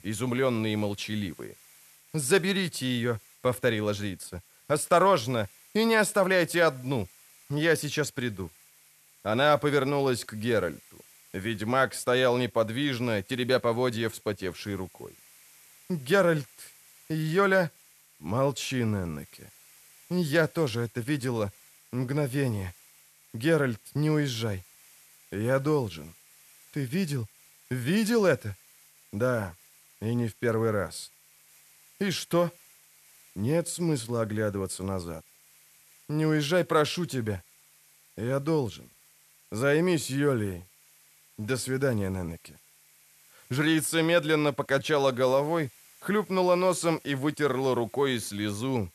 изумленные и молчаливые. «Заберите ее!» — повторила жрица. «Осторожно! И не оставляйте одну! Я сейчас приду!» Она повернулась к Геральту. Ведьмак стоял неподвижно, теребя поводья вспотевшей рукой. «Геральт! Йоля!» «Молчи, Неннеке!» «Я тоже это видела!» Мгновение. Геральт, не уезжай. Я должен. Ты видел? Видел это? Да, и не в первый раз. И что? Нет смысла оглядываться назад. Не уезжай, прошу тебя. Я должен. Займись Йолей. До свидания, Ненеке. Жрица медленно покачала головой, хлюпнула носом и вытерла рукой слезу